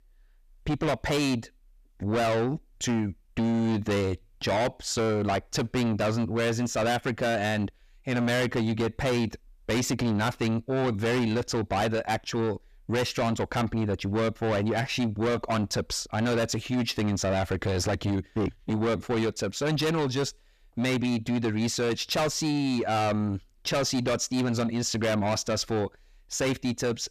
people are paid well to do their job. So like tipping doesn't whereas in South Africa and in America you get paid basically nothing or very little by the actual restaurant or company that you work for and you actually work on tips. I know that's a huge thing in South Africa, is like you Big. you work for your tips. So in general, just maybe do the research. Chelsea um Chelsea.stevens on Instagram asked us for safety tips